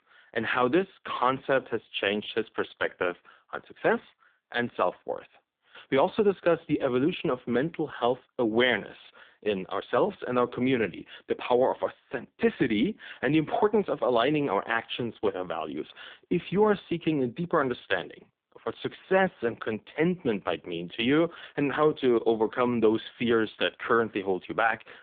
and how this concept has changed his perspective on success and self worth. We also discuss the evolution of mental health awareness in ourselves and our community, the power of authenticity and the importance of aligning our actions with our values. If you're seeking a deeper understanding of what success and contentment might mean to you and how to overcome those fears that currently hold you back,